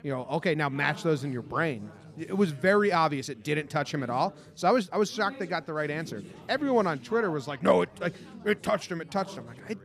you know, okay, now match those in your brain, it was very obvious it didn't touch him at all. So I was I was shocked they got the right answer. Everyone on Twitter was like, "No, it, like, it touched him, it touched him. like, I